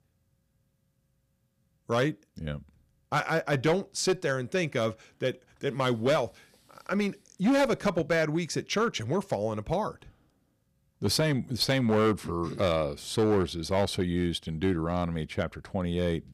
Right? Yeah. I, I don't sit there and think of that that my wealth. I mean, you have a couple bad weeks at church and we're falling apart. The same, the same word for uh, sores is also used in deuteronomy chapter